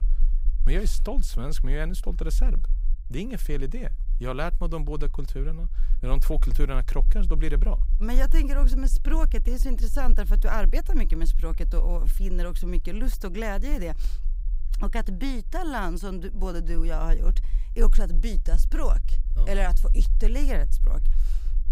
Men Jag är stolt svensk, men jag är ännu stolt serb. Det är inget fel i det. Jag har lärt mig av de båda kulturerna. När de två kulturerna krockar blir det bra. Men jag tänker också med språket. Det är så intressant för att du arbetar mycket med språket och, och finner också mycket lust och glädje i det. Och att byta land, som du, både du och jag har gjort, är också att byta språk. Ja. Eller att få ytterligare ett språk.